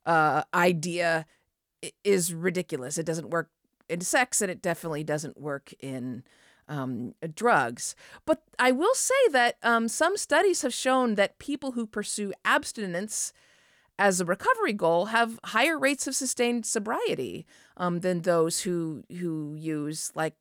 idea is ridiculous. It doesn't work in sex, and it definitely doesn't work in um, drugs. But I will say that um, some studies have shown that people who pursue abstinence as a recovery goal have higher rates of sustained sobriety um, than those who who use